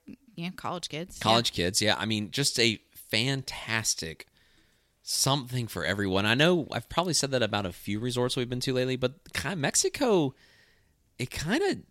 yeah, you know, college kids. College yeah. kids, yeah. I mean, just a fantastic. Something for everyone. I know I've probably said that about a few resorts we've been to lately, but kind Mexico, it kind of,